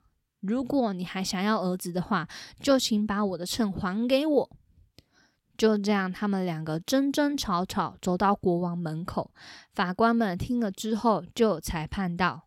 如果你还想要儿子的话，就请把我的秤还给我。就这样，他们两个争争吵吵，走到国王门口。法官们听了之后，就裁判道